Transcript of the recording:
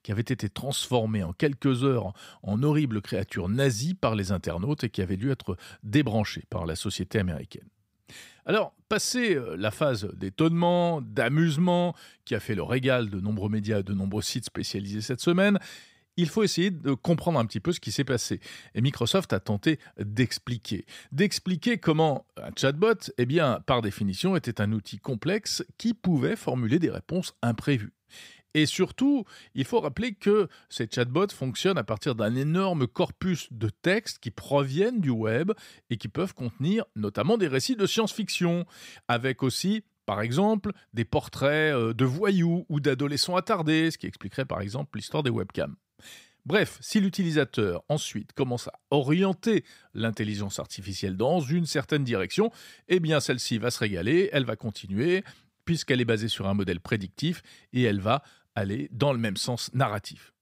qui avait été transformé en quelques heures en horrible créature nazie par les internautes et qui avait dû être débranché par la société américaine. Alors, passé la phase d'étonnement, d'amusement, qui a fait le régal de nombreux médias et de nombreux sites spécialisés cette semaine, il faut essayer de comprendre un petit peu ce qui s'est passé. Et Microsoft a tenté d'expliquer. D'expliquer comment un chatbot, eh bien, par définition, était un outil complexe qui pouvait formuler des réponses imprévues. Et surtout, il faut rappeler que ces chatbots fonctionnent à partir d'un énorme corpus de textes qui proviennent du web et qui peuvent contenir notamment des récits de science-fiction, avec aussi, par exemple, des portraits de voyous ou d'adolescents attardés, ce qui expliquerait par exemple l'histoire des webcams. Bref, si l'utilisateur ensuite commence à orienter l'intelligence artificielle dans une certaine direction, eh bien celle-ci va se régaler, elle va continuer, puisqu'elle est basée sur un modèle prédictif, et elle va aller dans le même sens narratif.